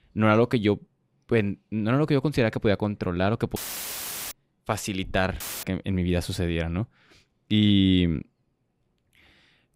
no era lo que yo pues, no era algo que yo consideraba que podía controlar o que podía facilitar que en, en mi vida sucediera no y